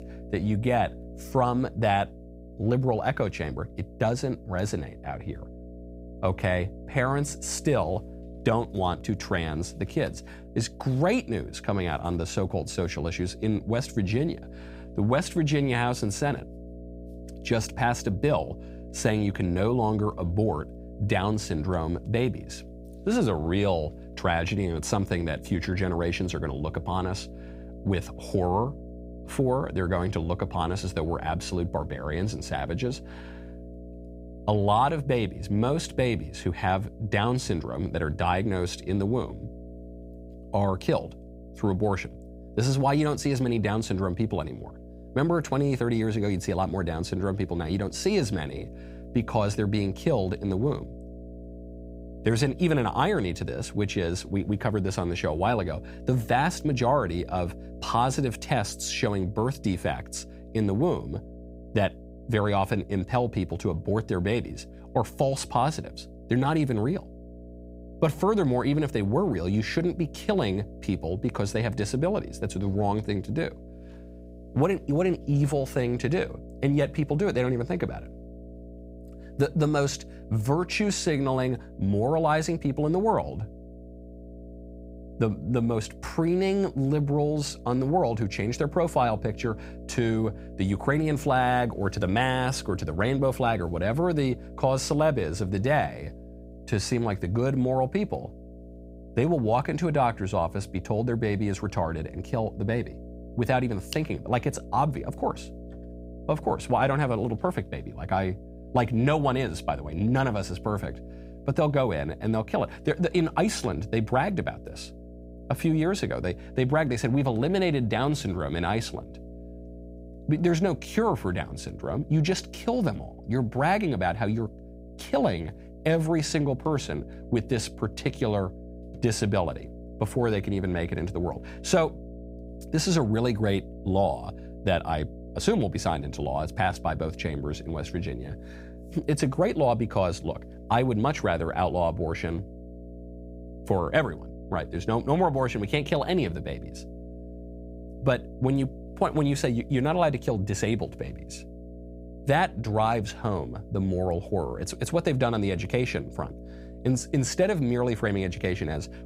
that you get from that. Liberal echo chamber, it doesn't resonate out here. Okay, parents still don't want to trans the kids. There's great news coming out on the so called social issues in West Virginia. The West Virginia House and Senate just passed a bill saying you can no longer abort Down syndrome babies. This is a real tragedy, and it's something that future generations are going to look upon us with horror four they're going to look upon us as though we're absolute barbarians and savages a lot of babies most babies who have down syndrome that are diagnosed in the womb are killed through abortion this is why you don't see as many down syndrome people anymore remember 20 30 years ago you'd see a lot more down syndrome people now you don't see as many because they're being killed in the womb there's an, even an irony to this, which is we, we covered this on the show a while ago. The vast majority of positive tests showing birth defects in the womb that very often impel people to abort their babies are false positives. They're not even real. But furthermore, even if they were real, you shouldn't be killing people because they have disabilities. That's the wrong thing to do. What an, what an evil thing to do. And yet people do it. They don't even think about it. The the most virtue-signaling moralizing people in the world, the the most preening liberals on the world who change their profile picture to the Ukrainian flag or to the mask or to the rainbow flag or whatever the cause celeb is of the day to seem like the good moral people, they will walk into a doctor's office, be told their baby is retarded, and kill the baby without even thinking about it. Like it's obvious, of course. Of course. Well, I don't have a little perfect baby. Like I like no one is, by the way, none of us is perfect, but they'll go in and they'll kill it. They're, in Iceland, they bragged about this a few years ago. They they bragged. They said we've eliminated Down syndrome in Iceland. There's no cure for Down syndrome. You just kill them all. You're bragging about how you're killing every single person with this particular disability before they can even make it into the world. So, this is a really great law that I assume will be signed into law as passed by both chambers in west virginia it's a great law because look i would much rather outlaw abortion for everyone right there's no, no more abortion we can't kill any of the babies but when you point when you say you, you're not allowed to kill disabled babies that drives home the moral horror it's, it's what they've done on the education front in, instead of merely framing education as